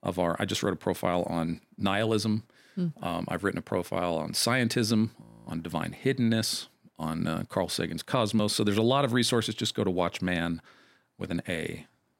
of our i just wrote a profile on nihilism mm-hmm. um, i've written a profile on scientism on divine hiddenness on uh, carl sagan's cosmos so there's a lot of resources just go to watchman with an